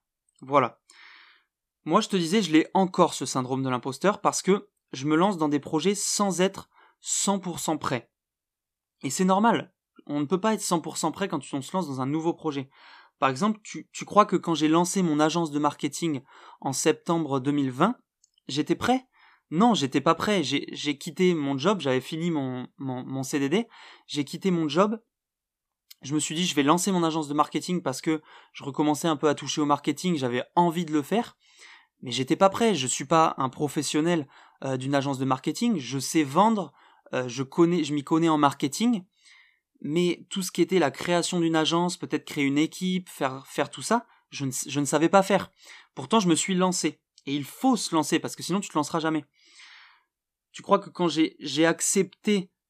Voilà. Moi, je te disais, je l'ai encore, ce syndrome de l'imposteur, parce que je me lance dans des projets sans être 100% prêt. Et c'est normal. On ne peut pas être 100% prêt quand on se lance dans un nouveau projet. Par exemple, tu, tu crois que quand j'ai lancé mon agence de marketing en septembre 2020, j'étais prêt Non, j'étais pas prêt. J'ai, j'ai quitté mon job, j'avais fini mon, mon, mon CDD. J'ai quitté mon job. Je me suis dit, je vais lancer mon agence de marketing parce que je recommençais un peu à toucher au marketing, j'avais envie de le faire. Mais j'étais pas prêt. Je ne suis pas un professionnel euh, d'une agence de marketing. Je sais vendre. Euh, je, connais, je m'y connais en marketing. Mais tout ce qui était la création d'une agence, peut-être créer une équipe, faire, faire tout ça, je ne, je ne savais pas faire. Pourtant, je me suis lancé. Et il faut se lancer parce que sinon, tu ne te lanceras jamais. Tu crois que quand j'ai, j'ai accepté